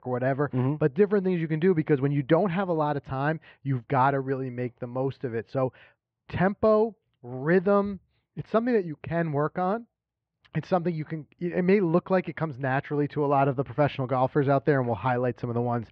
or whatever. Mm-hmm. But different things you can do because when you don't have a lot of time, you've got to really make the most of it. So tempo, rhythm it's something that you can work on it's something you can it may look like it comes naturally to a lot of the professional golfers out there and we'll highlight some of the ones